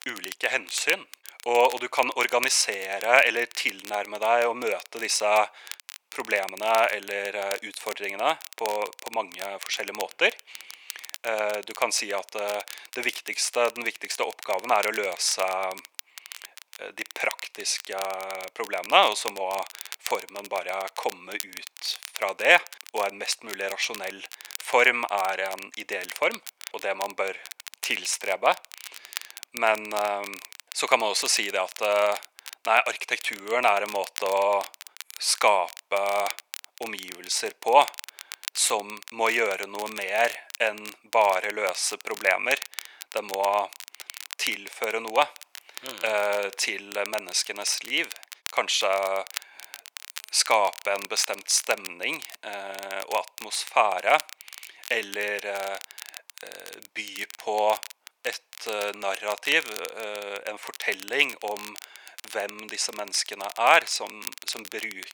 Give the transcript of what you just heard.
ulike hensyn. Og, og du kan organisere eller tilnærme deg og møte disse problemene eller uh, utfordringene på, på mange forskjellige måter. Uh, du kan si at uh, det viktigste, den viktigste oppgaven er å løse uh, de praktiske problemene. Og så må formen bare komme ut fra det, og en mest mulig rasjonell Form er en ideell form, og det man bør tilstrebe. Men ø, så kan man også si det at Nei, arkitekturen er en måte å skape omgivelser på som må gjøre noe mer enn bare løse problemer. Det må tilføre noe mm. ø, til menneskenes liv. Kanskje skape en bestemt stemning ø, og atmosfære. Eller eh, by på et narrativ. Eh, en fortelling om hvem disse menneskene er. Som, som